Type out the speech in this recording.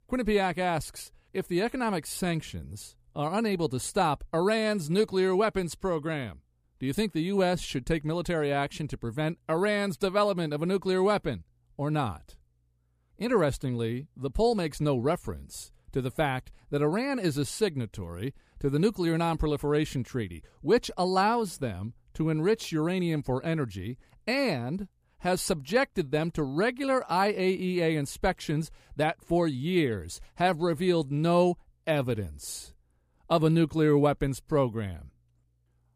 Quinnipiac asks If the economic sanctions are unable to stop Iran's nuclear weapons program, do you think the U.S. should take military action to prevent Iran's development of a nuclear weapon or not? Interestingly, the poll makes no reference to the fact that Iran is a signatory to the Nuclear Non-Proliferation Treaty, which allows them to enrich uranium for energy and has subjected them to regular IAEA inspections that for years have revealed no evidence of a nuclear weapons program.